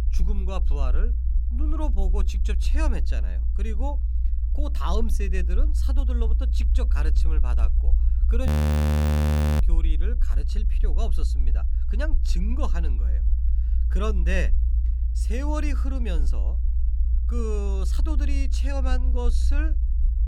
죽음과 부활을 눈으로 보고 직접 체험했잖아요 그리고 그 다음 세대들은 사도들로부터 직접 가르침을 받았고, 그러니까 교리를 가르칠 필요가 없었습니다. 그냥 증거하는 거예요. 그런데 세월이 흐르면서 그 사도들이 체험한 것을